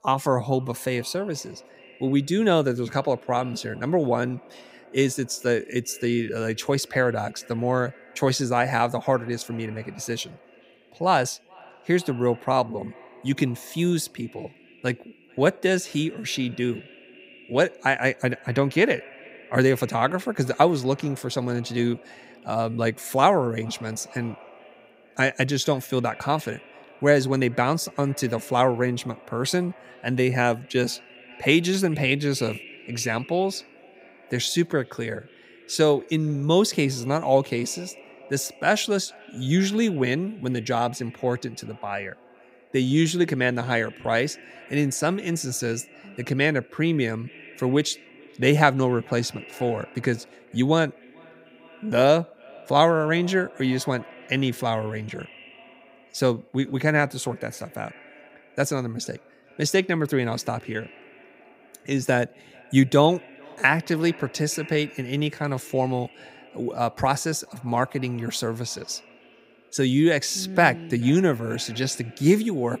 offer a whole buffet of services well we do know that there's a couple of problems here number one is it's the it's the uh, choice paradox. The more choices I have, the harder it is for me to make a decision. Plus, here's the real problem: you confuse people. Like, what does he or she do? What I I I don't get it. Are they a photographer? Because I was looking for someone to do uh, like flower arrangements, and I, I just don't feel that confident. Whereas when they bounce onto the flower arrangement person, and they have just pages and pages of examples. They're super clear. So, in most cases, not all cases, the specialists usually win when the job's important to the buyer. They usually command the higher price. And in some instances, they command a premium for which they have no replacement for because you want the flower arranger or you just want any flower arranger. So, we, we kind of have to sort that stuff out. That's another mistake. Mistake number three, and I'll stop here, is that you don't actively participate in any kind of formal uh, process of marketing your services so you expect mm-hmm. the universe to just to give you